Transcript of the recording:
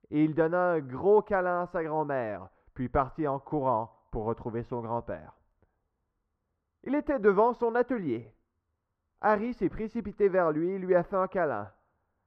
Et il donna un gros câlin à sa grand-mère, puis partit en courant pour retrouver son grand-père. Il était devant son atelier. Harry s'est précipité vers lui et lui a fait un câlin.